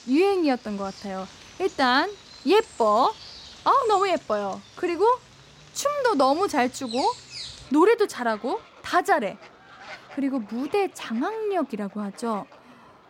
유행이었던 것 같아요. 일단 예뻐? 아 너무 예뻐요. 그리고 춤도 너무 잘 추고 노래도 잘하고 다 잘해. 그리고 무대 장악력이라고 하죠.